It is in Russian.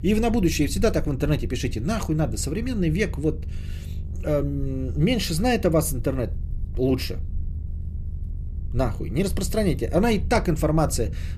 И в на будущее всегда так в интернете пишите. Нахуй надо. Современный век. вот эм, Меньше знает о вас интернет. Лучше. Нахуй. Не распространяйте. Она и так информация.